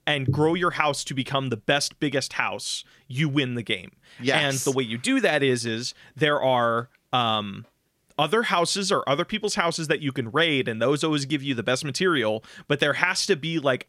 and grow your house to become the best biggest house you win the game yeah and the way you do that is is there are um, other houses or other people's houses that you can raid and those always give you the best material but there has to be like